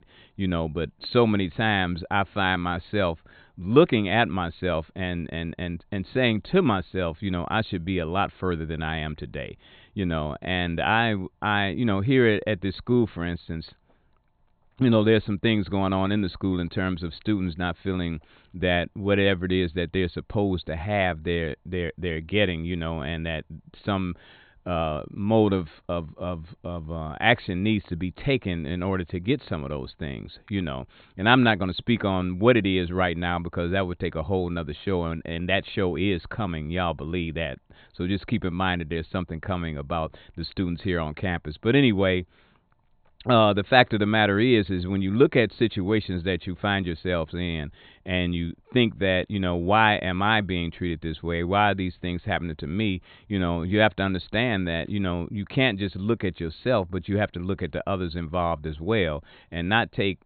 you know, but so many times I find myself looking at myself and, and and and saying to myself, You know, I should be a lot further than I am today, you know, and i i you know here at at this school, for instance, you know there's some things going on in the school in terms of students not feeling that whatever it is that they're supposed to have they're they're, they're getting, you know, and that some uh, mode of of, of, of uh, action needs to be taken in order to get some of those things, you know. And I'm not going to speak on what it is right now because that would take a whole nother show. And, and that show is coming. Y'all believe that. So just keep in mind that there's something coming about the students here on campus. But anyway, uh, the fact of the matter is, is when you look at situations that you find yourselves in and you think that, you know, why am I being treated this way? Why are these things happening to me? You know, you have to understand that, you know, you can't just look at yourself, but you have to look at the others involved as well and not